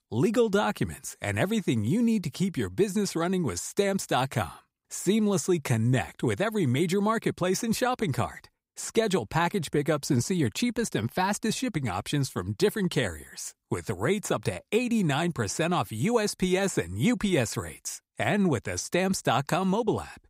legal documents, and everything you need to keep your business running with Stamps.com seamlessly connect with every major marketplace and shopping cart. Schedule package pickups and see your cheapest and fastest shipping options from different carriers. With rates up to 89% off USPS and UPS rates. And with the Stamps.com mobile app,